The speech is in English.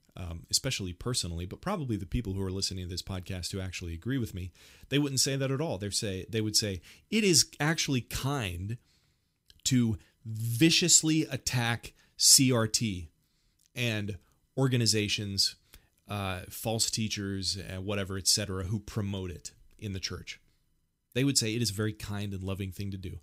um, especially personally, but probably the people who are listening to this podcast who actually agree with me, they wouldn't say that at all. they say they would say it is actually kind to viciously attack, CRT and organizations, uh, false teachers, and whatever, etc., who promote it in the church. They would say it is a very kind and loving thing to do.